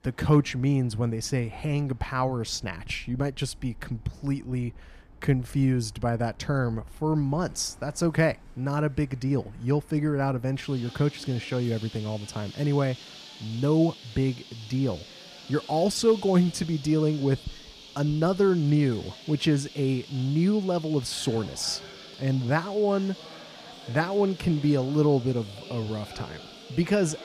the coach means when they say hang power snatch. You might just be completely. Confused by that term for months. That's okay. Not a big deal. You'll figure it out eventually. Your coach is going to show you everything all the time. Anyway, no big deal. You're also going to be dealing with another new, which is a new level of soreness. And that one, that one can be a little bit of a rough time because